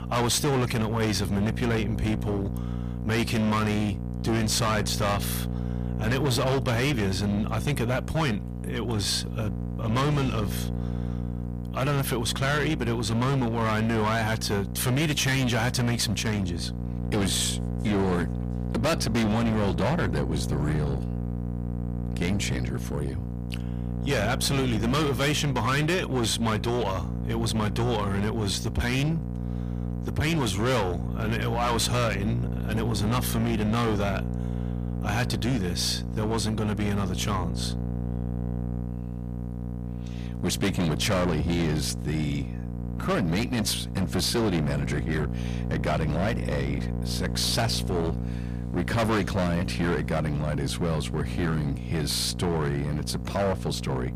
i was still looking at ways of manipulating people making money doing side stuff and it was old behaviours and i think at that point it was a, a moment of i don't know if it was clarity but it was a moment where i knew i had to for me to change i had to make some changes it was your about to be one year old daughter that was the real game changer for you. Yeah, absolutely. The motivation behind it was my daughter. It was my daughter, and it was the pain. The pain was real, and it, I was hurting, and it was enough for me to know that I had to do this. There wasn't going to be another chance. We're speaking with Charlie. He is the. Current maintenance and facility manager here at Guiding Light, a successful recovery client here at Guiding Light, as well as we're hearing his story. And it's a powerful story